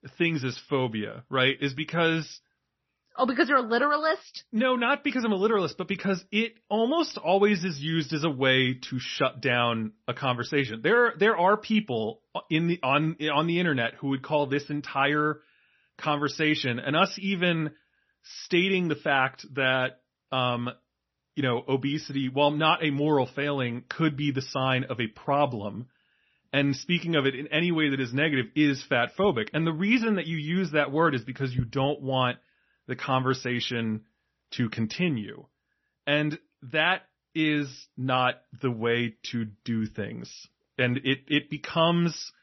things as phobia right is because Oh because you're a literalist? No not because I'm a literalist but because it almost always is used as a way to shut down a conversation There there are people in the on on the internet who would call this entire conversation and us even stating the fact that um, you know obesity while not a moral failing could be the sign of a problem and speaking of it in any way that is negative is fat phobic and the reason that you use that word is because you don't want the conversation to continue and that is not the way to do things and it it becomes